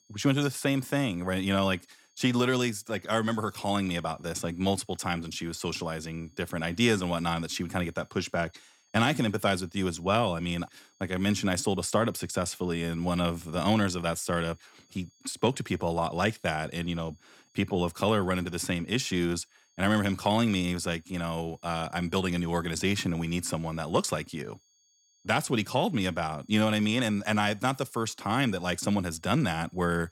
through the same thing, right? You know, like she literally, like, I remember her calling me about this, like, multiple times when she was socializing different ideas and whatnot, and that she would kind of get that pushback. And I can empathize with you as well. I mean, like I mentioned, I sold a startup successfully, and one of the owners of that startup, he spoke to people a lot like that. And, you know, people of color run into the same issues. And I remember him calling me. He was like, you know, uh, I'm building a new organization and we need someone that looks like you. That's what he called me about. You know what I mean? And and I, not the first time that like someone has done that where,